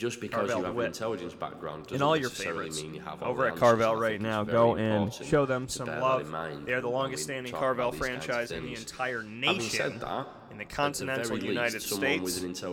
Carvel DeWitt. And all your favorites over at Carvel right now, go and show them some love. They are the longest standing Carvel franchise in the entire nation in the continental United States,